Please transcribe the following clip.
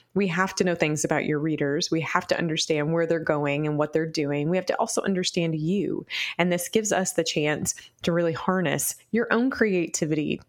we have to know things about your readers. We have to understand where they're going and what they're doing. We have to also understand you. And this gives us the chance to really harness your own creativity